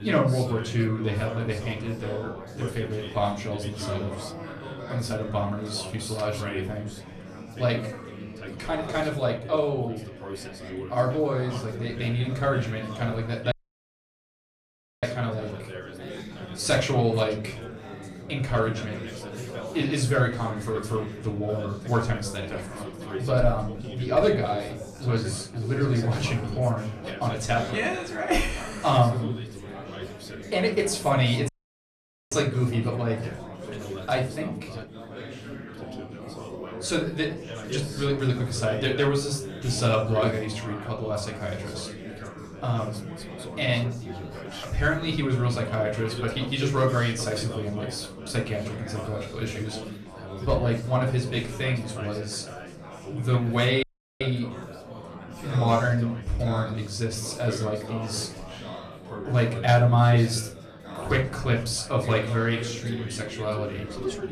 you know in World War 2 they had like they painted their their favorite bombshells on the side of on the side of bombers, fuselage and right. everything. Like kinda of, kind of like, oh our boys, like they, they need encouragement. Kind of like that that kind of like sexual like encouragement is, is very common for for the war wartime aesthetic. Definitely. But um the other guy was literally watching porn on a tablet. Yeah, that's right. um and it, it's funny. It's like goofy, but like I think so, the, just really, really quick aside. There, there was this this uh, blog I used to read called The Last Psychiatrist, um, and apparently he was a real psychiatrist, but he he just wrote very incisively on like psychiatric and psychological issues. But like one of his big things was the way modern porn exists as like these like atomized, quick clips of like very extreme sexuality,